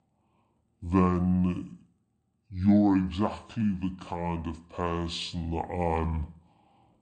then you're exactly the kind of person that i'm